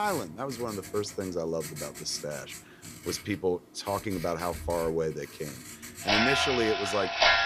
Island that was one of the first things I loved about the stash was people talking about how far away they came and initially it was like